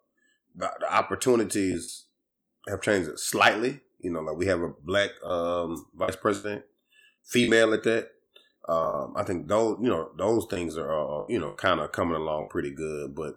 the, the opportunities have changed slightly you know like we have a black um, vice president female at that um, i think those you know those things are all, you know kind of coming along pretty good but